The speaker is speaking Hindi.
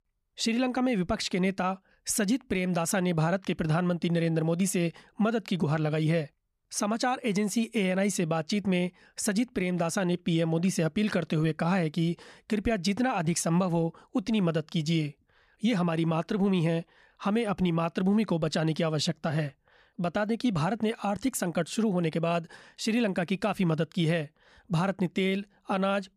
श्रीलंका में विपक्ष के नेता सजित प्रेमदासा ने भारत के प्रधानमंत्री नरेंद्र मोदी से मदद की गुहार लगाई है समाचार एजेंसी ए से बातचीत में सजित प्रेमदासा ने पीएम मोदी से अपील करते हुए कहा है कि कृपया जितना अधिक संभव हो उतनी मदद कीजिए यह हमारी मातृभूमि है हमें अपनी मातृभूमि को बचाने की आवश्यकता है बता दें कि भारत ने आर्थिक संकट शुरू होने के बाद श्रीलंका की काफ़ी मदद की है भारत ने तेल अनाज